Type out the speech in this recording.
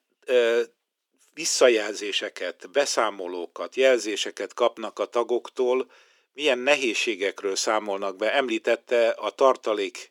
visszajelzéseket, beszámolókat, jelzéseket kapnak a tagoktól, milyen nehézségekről számolnak be, említette a tartalék